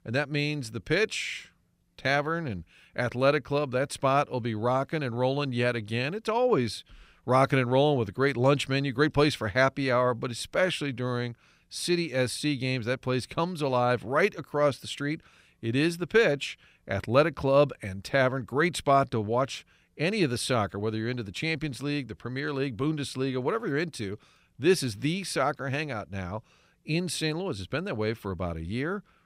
and that means the Pitch Tavern and Athletic Club, that spot will be rocking and rolling yet again. It's always rocking and rolling with a great lunch menu, great place for happy hour, but especially during City SC games, that place comes alive right across the street. It is the Pitch, Athletic Club and Tavern, great spot to watch any of the soccer, whether you're into the Champions League, the Premier League, Bundesliga, whatever you're into. This is the soccer hangout now, in St. Louis. It's been that way for about a year.